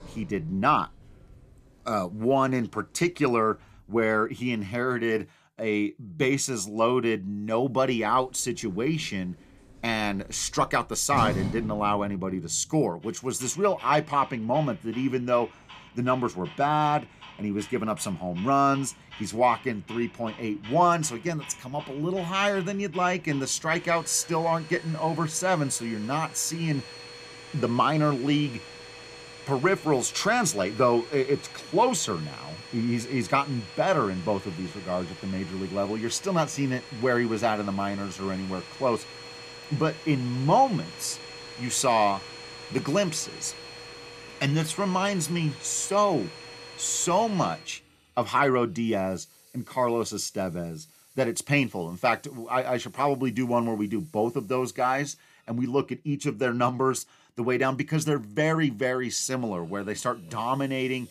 he did not. Uh, one in particular, where he inherited a bases loaded, nobody out situation and struck out the side and didn't allow anybody to score, which was this real eye popping moment that even though the numbers were bad, and he was giving up some home runs. He's walking 3.81. So again, that's come up a little higher than you'd like. And the strikeouts still aren't getting over seven. So you're not seeing the minor league peripherals translate, though it's closer now. He's he's gotten better in both of these regards at the major league level. You're still not seeing it where he was at in the minors or anywhere close. But in moments, you saw the glimpses. And this reminds me so, so much of Jairo Diaz and Carlos Estevez that it's painful. In fact, I, I should probably do one where we do both of those guys and we look at each of their numbers the way down because they're very, very similar. Where they start dominating